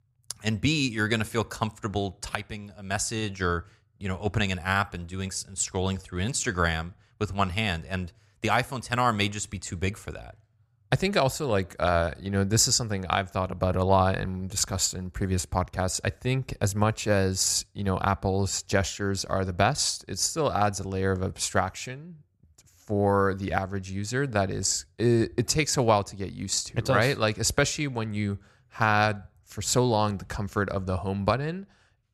and B you're gonna feel comfortable typing a message or you know opening an app and doing and scrolling through Instagram with one hand and the iPhone 10r may just be too big for that I think also like uh, you know this is something I've thought about a lot and discussed in previous podcasts I think as much as you know Apple's gestures are the best it still adds a layer of abstraction. For the average user, that is, it, it takes a while to get used to, right? Like, especially when you had for so long the comfort of the home button